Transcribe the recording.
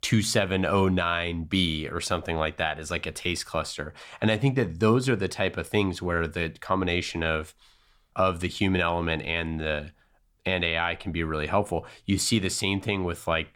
2709b or something like that is like a taste cluster and i think that those are the type of things where the combination of of the human element and the and ai can be really helpful you see the same thing with like